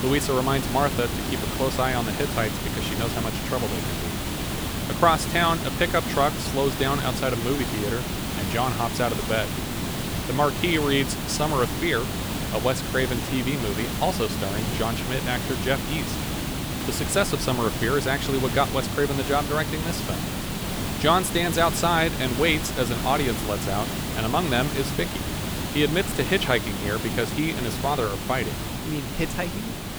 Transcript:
Louisa reminds Martha to keep a close eye on the Hittites because she knows how much trouble they can be. Across town, a pickup truck slows down outside a movie theater, and John hops out of the bed. The marquee reads Summer of Fear, a Wes Craven TV movie also starring John Schmidt actor Jeff East. The success of Summer of Fear is actually what got Wes Craven the job directing this film. John stands outside and waits as an audience lets out, and among them is Vicky. He admits to hitchhiking here because he and his father are fighting. You mean hitchhiking?